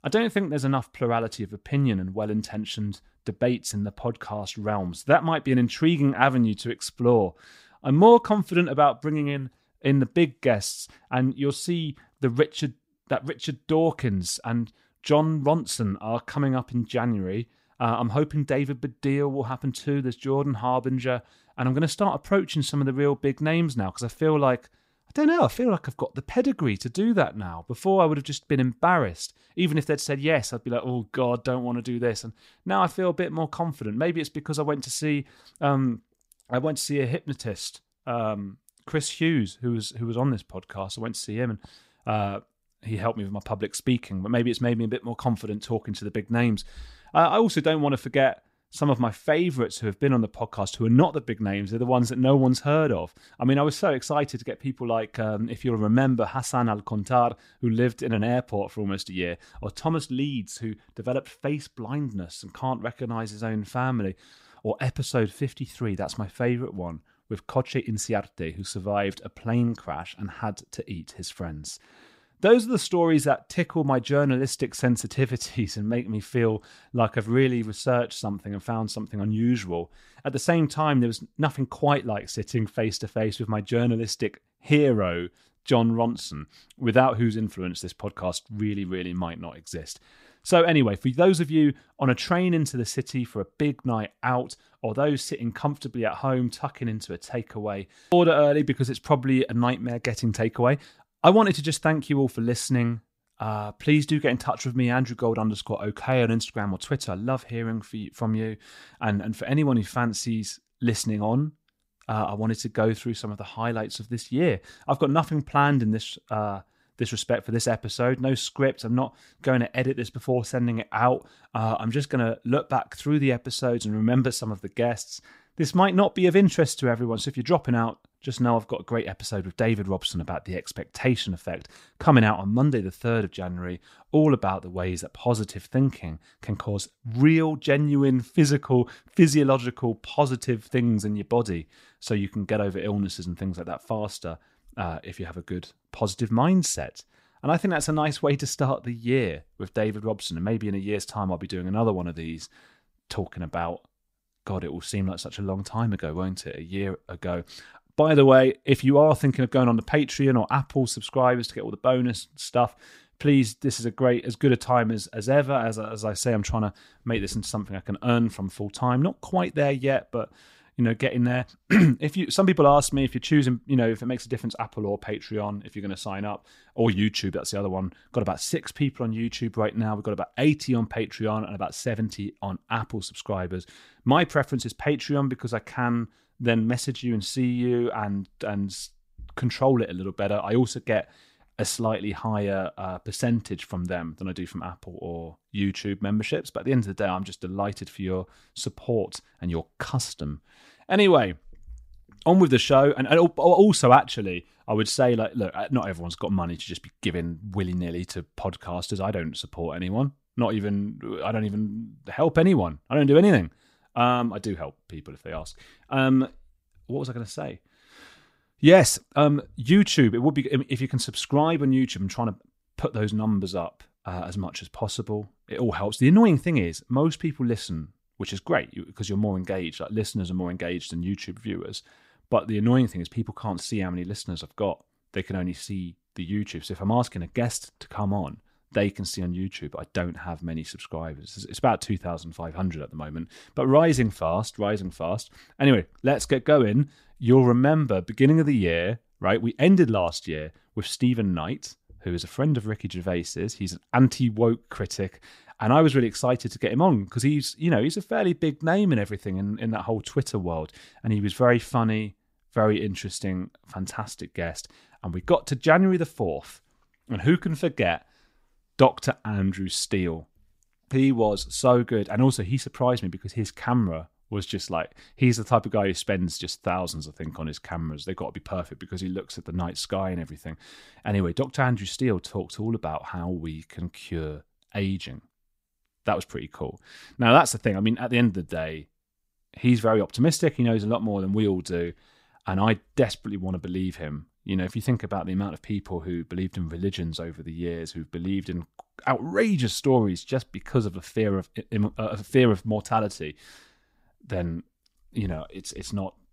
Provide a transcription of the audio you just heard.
i don't think there's enough plurality of opinion and well-intentioned debates in the podcast realms that might be an intriguing avenue to explore i'm more confident about bringing in in the big guests and you'll see the richard that richard dawkins and john ronson are coming up in january uh, i'm hoping david Baddiel will happen too there's jordan harbinger and i'm going to start approaching some of the real big names now cuz i feel like don't know i feel like i've got the pedigree to do that now before i would have just been embarrassed even if they'd said yes i'd be like oh god don't want to do this and now i feel a bit more confident maybe it's because i went to see um i went to see a hypnotist um chris hughes who was who was on this podcast i went to see him and uh he helped me with my public speaking but maybe it's made me a bit more confident talking to the big names uh, i also don't want to forget some of my favorites who have been on the podcast who are not the big names are the ones that no one's heard of. I mean, I was so excited to get people like, um, if you'll remember, Hassan Al Contar, who lived in an airport for almost a year, or Thomas Leeds, who developed face blindness and can't recognize his own family, or episode 53, that's my favorite one, with Coche Inciarte, who survived a plane crash and had to eat his friends. Those are the stories that tickle my journalistic sensitivities and make me feel like I've really researched something and found something unusual. At the same time, there was nothing quite like sitting face to face with my journalistic hero, John Ronson, without whose influence this podcast really, really might not exist. So, anyway, for those of you on a train into the city for a big night out, or those sitting comfortably at home tucking into a takeaway, order early because it's probably a nightmare getting takeaway. I wanted to just thank you all for listening. Uh, please do get in touch with me, Andrew Gold underscore OK on Instagram or Twitter. I Love hearing for you, from you, and and for anyone who fancies listening on, uh, I wanted to go through some of the highlights of this year. I've got nothing planned in this uh, this respect for this episode. No script. I'm not going to edit this before sending it out. Uh, I'm just going to look back through the episodes and remember some of the guests. This might not be of interest to everyone. So, if you're dropping out, just know I've got a great episode with David Robson about the expectation effect coming out on Monday, the 3rd of January, all about the ways that positive thinking can cause real, genuine, physical, physiological, positive things in your body. So, you can get over illnesses and things like that faster uh, if you have a good, positive mindset. And I think that's a nice way to start the year with David Robson. And maybe in a year's time, I'll be doing another one of these talking about god it will seem like such a long time ago won't it a year ago by the way if you are thinking of going on the patreon or apple subscribers to get all the bonus stuff please this is a great as good a time as as ever as as i say i'm trying to make this into something i can earn from full time not quite there yet but you know getting there if you some people ask me if you're choosing you know if it makes a difference Apple or Patreon if you're going to sign up or YouTube that's the other one got about 6 people on YouTube right now we've got about 80 on Patreon and about 70 on Apple subscribers my preference is Patreon because I can then message you and see you and and control it a little better i also get a slightly higher uh, percentage from them than I do from Apple or YouTube memberships. But at the end of the day, I'm just delighted for your support and your custom. Anyway, on with the show. And, and also, actually, I would say, like, look, not everyone's got money to just be giving willy nilly to podcasters. I don't support anyone. Not even I don't even help anyone. I don't do anything. Um, I do help people if they ask. Um, what was I going to say? Yes, um, YouTube. It would be if you can subscribe on YouTube. I'm trying to put those numbers up uh, as much as possible. It all helps. The annoying thing is most people listen, which is great because you're more engaged. Like listeners are more engaged than YouTube viewers. But the annoying thing is people can't see how many listeners I've got. They can only see the YouTube. So if I'm asking a guest to come on. They can see on YouTube. I don't have many subscribers. It's about 2,500 at the moment. But rising fast, rising fast. Anyway, let's get going. You'll remember beginning of the year, right? We ended last year with Stephen Knight, who is a friend of Ricky Gervais's. He's an anti-woke critic. And I was really excited to get him on because he's, you know, he's a fairly big name and everything in, in that whole Twitter world. And he was very funny, very interesting, fantastic guest. And we got to January the 4th. And who can forget dr andrew steele he was so good and also he surprised me because his camera was just like he's the type of guy who spends just thousands i think on his cameras they've got to be perfect because he looks at the night sky and everything anyway dr andrew steele talked all about how we can cure aging that was pretty cool now that's the thing i mean at the end of the day he's very optimistic he knows a lot more than we all do and i desperately want to believe him you know, if you think about the amount of people who believed in religions over the years, who have believed in outrageous stories just because of a fear of a fear of mortality, then you know it's it's not